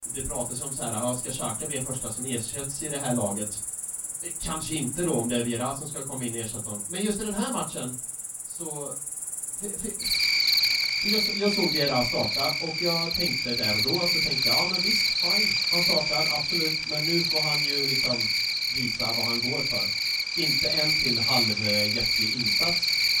det pratar ju om så här, ah, ska Xhaka bli den första som ersätts i det här laget? Kanske inte då, om det är Viera som ska komma in och ersätta honom, men just i den här matchen, så... För, för... För jag såg, jag såg Viera starta och jag tänkte där och då så tänkte jag, ja men visst, fine, han startar, absolut, men nu får han ju liksom visa vad han går för. Inte en till halvhjärtlig insats,